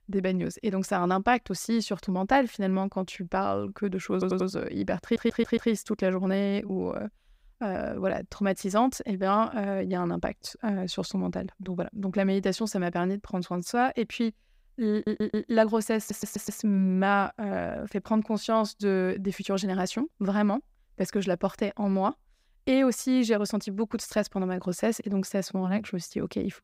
des bad news. Et donc ça a un impact aussi sur ton mental finalement quand tu parles que de choses hyper tristes toute la journée ou euh, euh, voilà traumatisante et eh bien il euh, y a un impact euh, sur son mental donc voilà donc la méditation ça m'a permis de prendre soin de soi et puis l- la grossesse m'a euh, fait prendre conscience de des futures générations vraiment parce que je la portais en moi et aussi j'ai ressenti beaucoup de stress pendant ma grossesse et donc c'est à ce moment là que je me suis dit ok il